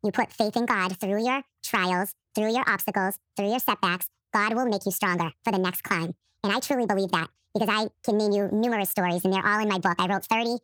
you put faith in God through your trials, through your obstacles, through your setbacks, God will make you stronger for the next climb. And I truly believe that because I can name you numerous stories, and they're all in my book. I wrote 30